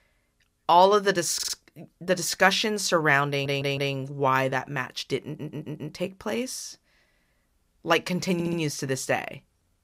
all of the dis the discussions surrounding why that match didn't take place, like continues to this day.